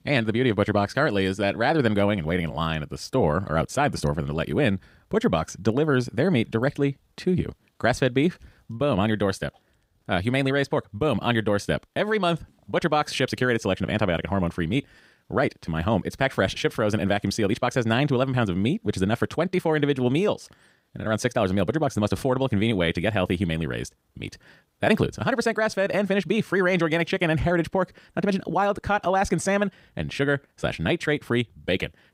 and the beauty of butcherbox currently is that rather than going and waiting in line at the store or outside the store for them to let you in, butcherbox delivers their meat directly to you. grass-fed beef. boom, on your doorstep. Uh, humanely-raised pork. boom, on your doorstep. every month. ButcherBox ships a curated selection of antibiotic and hormone free meat right to my home. It's packed fresh, shipped frozen, and vacuum sealed. Each box has 9 to 11 pounds of meat, which is enough for 24 individual meals. And at around $6 a meal, ButcherBox is the most affordable and convenient way to get healthy, humanely raised meat. That includes 100% grass fed and finished beef, free range organic chicken, and heritage pork, not to mention wild caught Alaskan salmon and sugar slash nitrate free bacon.